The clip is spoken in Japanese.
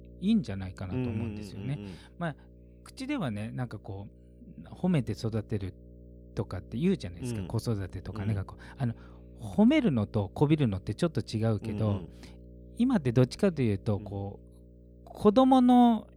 いいんじゃないかなかとまあ口ではねなんかこう褒めて育てるとかって言うじゃないですか、うん、子育てとかね、うん、こうあの褒めるのとこびるのってちょっと違うけど、うん、今ってどっちかというとこう、うん、子どもの